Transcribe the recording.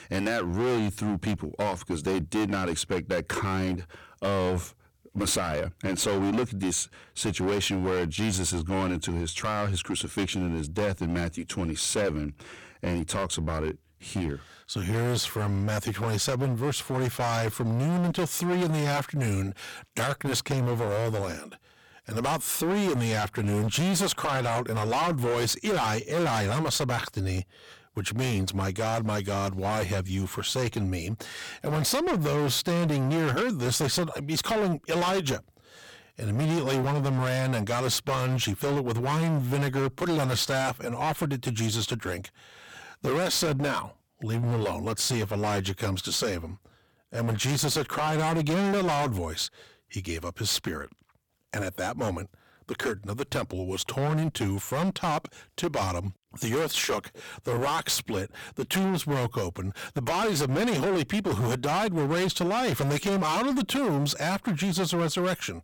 and that really threw people off because they did not expect that kind of Messiah. And so we look at this situation where Jesus is going into his trial, his crucifixion and his death in Matthew 27 and he talks about it here. So here is from Matthew 27 verse 45, from noon until 3 in the afternoon, darkness came over all the land. And about 3 in the afternoon, Jesus cried out in a loud voice, "Eli, Eli, lama sabachthani." Which means, My God, my God, why have you forsaken me? And when some of those standing near heard this, they said, He's calling Elijah. And immediately one of them ran and got a sponge. He filled it with wine vinegar, put it on a staff, and offered it to Jesus to drink. The rest said, Now, leave him alone. Let's see if Elijah comes to save him. And when Jesus had cried out again in a loud voice, he gave up his spirit. And at that moment, the curtain of the temple was torn in two from top to bottom. The earth shook, the rocks split, the tombs broke open. The bodies of many holy people who had died were raised to life, and they came out of the tombs after Jesus' resurrection